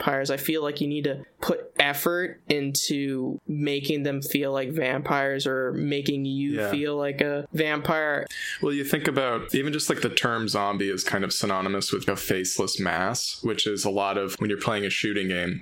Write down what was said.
i feel like you need to put effort into making them feel like vampires or making you yeah. feel like a vampire well you think about even just like the term zombie is kind of synonymous with a faceless mass which is a lot of when you're playing a shooting game